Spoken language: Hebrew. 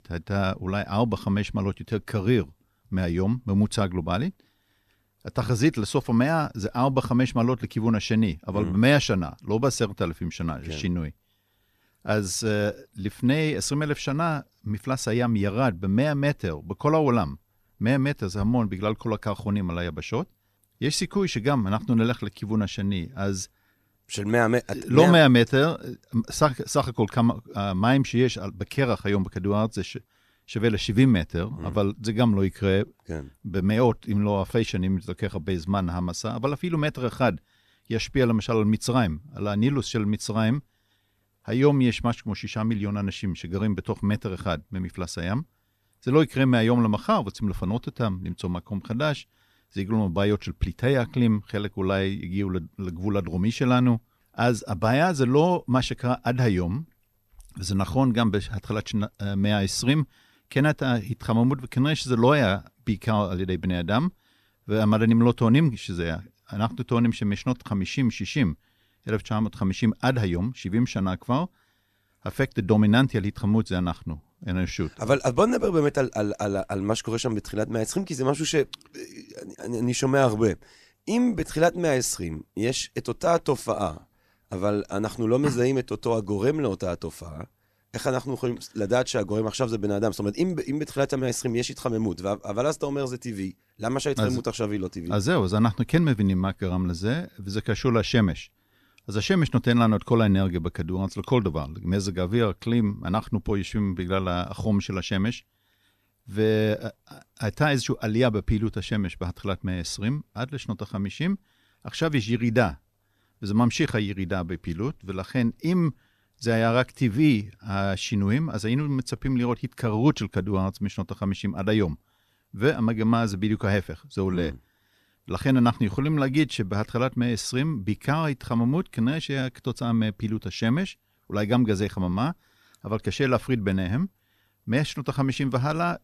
הייתה אולי 4-5 מעלות יותר קריר מהיום, ממוצע גלובלי, התחזית לסוף המאה זה 4-5 מעלות לכיוון השני, אבל במאה שנה, לא בעשרת אלפים שנה, כן. זה שינוי. אז uh, לפני 20 אלף שנה, מפלס הים ירד במאה מטר, בכל העולם. מאה מטר זה המון, בגלל כל הקרחונים על היבשות. יש סיכוי שגם אנחנו נלך לכיוון השני. אז... של לא מאה מטר? לא מאה מטר, סך, סך הכל כמה... המים שיש בקרח היום בכדור הארץ, זה שווה ל-70 mm-hmm. מטר, אבל זה גם לא יקרה. כן. במאות, אם לא אף שנים, זה לוקח הרבה זמן המסע, אבל אפילו מטר אחד ישפיע למשל על מצרים, על הנילוס של מצרים. היום יש משהו כמו שישה מיליון אנשים שגרים בתוך מטר אחד ממפלס הים. זה לא יקרה מהיום למחר, רוצים לפנות אותם, למצוא מקום חדש, זה יגרום לבעיות של פליטי אקלים, חלק אולי יגיעו לגבול הדרומי שלנו. אז הבעיה זה לא מה שקרה עד היום, וזה נכון גם בהתחלת המאה ה-20, כן הייתה התחממות, וכנראה שזה לא היה בעיקר על ידי בני אדם, והמדענים לא טוענים שזה היה. אנחנו טוענים שמשנות חמישים, שישים, 1950 עד היום, 70 שנה כבר, אפקט הדומיננטי על התחממות זה אנחנו, אנושיות. אבל בוא נדבר באמת על מה שקורה שם בתחילת מאה העשרים, כי זה משהו שאני שומע הרבה. אם בתחילת מאה העשרים יש את אותה התופעה, אבל אנחנו לא מזהים את אותו הגורם לאותה התופעה, איך אנחנו יכולים לדעת שהגורם עכשיו זה בן אדם? זאת אומרת, אם בתחילת המאה העשרים יש התחממות, אבל אז אתה אומר זה טבעי, למה שההתחממות עכשיו היא לא טבעית? אז זהו, אז אנחנו כן מבינים מה גרם לזה, וזה קשור לשמש. אז השמש נותן לנו את כל האנרגיה בכדור הארץ לכל דבר, למזג אוויר, אקלים, אנחנו פה יושבים בגלל החום של השמש, והייתה וה... איזושהי עלייה בפעילות השמש בתחילת מאה ה-20, עד לשנות ה-50, עכשיו יש ירידה, וזה ממשיך הירידה בפעילות, ולכן אם זה היה רק טבעי, השינויים, אז היינו מצפים לראות התקררות של כדור הארץ משנות ה-50 עד היום, והמגמה זה בדיוק ההפך, זה עולה. Mm. לכן אנחנו יכולים להגיד שבהתחלת מאה 20 בעיקר ההתחממות כנראה שהיה כתוצאה מפעילות השמש, אולי גם גזי חממה, אבל קשה להפריד ביניהם. מאז שנות ה-50 והלאה,